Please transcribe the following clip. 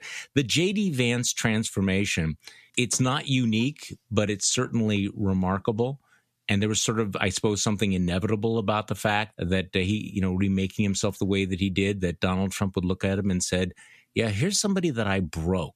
the jd vance transformation it's not unique but it's certainly remarkable and there was sort of, I suppose, something inevitable about the fact that uh, he, you know, remaking himself the way that he did, that Donald Trump would look at him and said, "Yeah, here's somebody that I